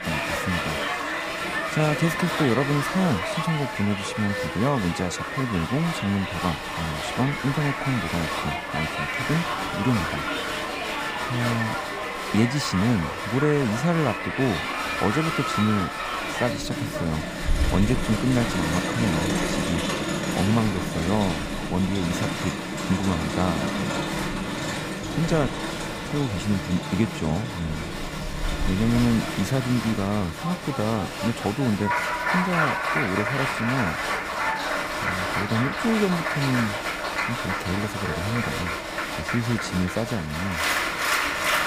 것 같습니다. 자, 계속해서 또 여러분 사연, 신청곡 보내주시면 되고요. 문자 샵 8910, 장문 100원, 단문 50원, 인터넷 콩, 모바일 콩, 마이케이 톡은 무료입니다. 자, 예지씨는 모레 이사를 앞두고 어제부터 짐을 싸기 시작했어요. 언제쯤 끝날지 막막하네요. 집이 엉망됐어요. 원디의 이사팁 궁금합니다. 라고, 어, 혼자 살고 계시는 분이겠죠. 음, 왜냐면은 이사 준비가 생각보다, 근데 저도 근데 혼자 꽤 오래 살았지만, 어, 저보다 한 일주일 전부터는 좀 제가 게을러서 그러긴 합니다만, 슬슬 짐을 싸지 않으면,